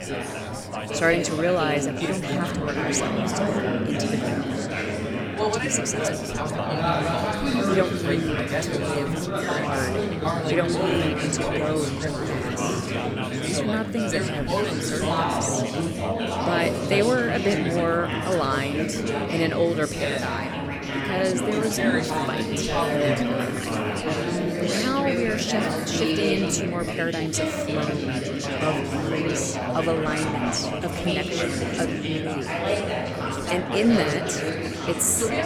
starting to realize that we don't have to work ourselves to the into the ground to be successful. We don't need to live hard. We don't need to go fast. These are not things that have served us, but they were a bit more aligned in an older paradigm because there was more fight in that paradigm. Now we are shif- shifting into more paradigms of flow of ease, of alignment, of connection, of unity. And in that, it's